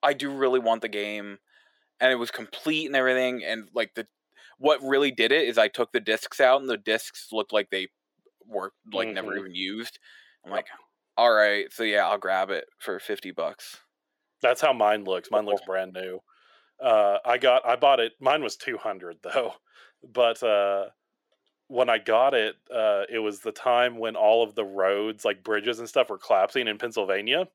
I do really want the game and it was complete and everything and like the what really did it is i took the disks out and the disks looked like they were like mm-hmm. never even used i'm yep. like all right so yeah i'll grab it for 50 bucks that's how mine looks mine looks oh. brand new uh i got i bought it mine was 200 though but uh when i got it uh it was the time when all of the roads like bridges and stuff were collapsing in pennsylvania